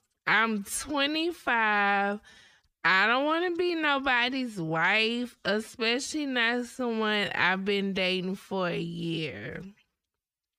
I'm 25. I don't want to be nobody's wife, especially not someone I've been dating for a year.